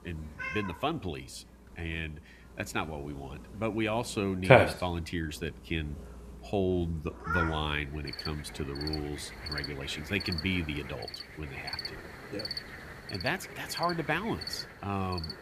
and been the fun police and that's not what we want but we also need volunteers that can hold the, the line when it comes to the rules and regulations they can be the adult when they have to yeah and that's that's hard to balance um,